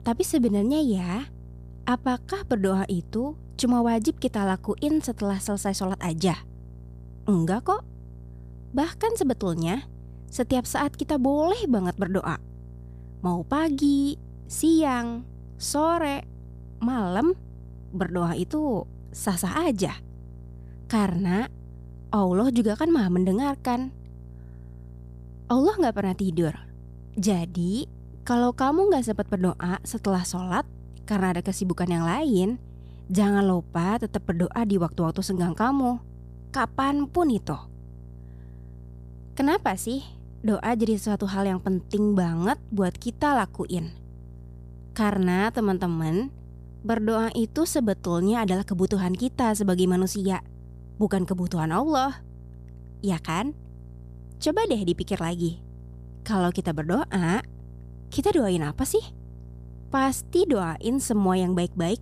tapi sebenarnya ya, apakah berdoa itu cuma wajib kita lakuin setelah selesai sholat aja? Enggak kok. Bahkan sebetulnya, setiap saat kita boleh banget berdoa. Mau pagi, siang, sore, malam, berdoa itu Sasa aja Karena Allah juga kan maha mendengarkan Allah nggak pernah tidur Jadi kalau kamu gak sempat berdoa setelah sholat Karena ada kesibukan yang lain Jangan lupa tetap berdoa di waktu-waktu senggang kamu Kapanpun itu Kenapa sih doa jadi suatu hal yang penting banget buat kita lakuin? Karena teman-teman Berdoa itu sebetulnya adalah kebutuhan kita sebagai manusia, bukan kebutuhan Allah. Ya kan? Coba deh dipikir lagi. Kalau kita berdoa, kita doain apa sih? Pasti doain semua yang